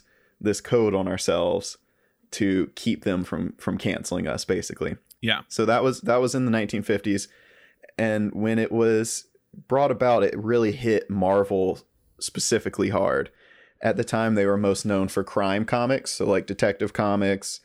this code on ourselves to keep them from from canceling us basically. Yeah. So that was that was in the 1950s and when it was brought about it really hit Marvel specifically hard. At the time they were most known for crime comics, so like detective comics,